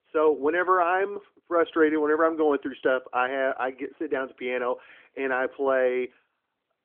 So whenever I'm frustrated, whenever I'm going through stuff, I have I get sit down at the piano, and I play,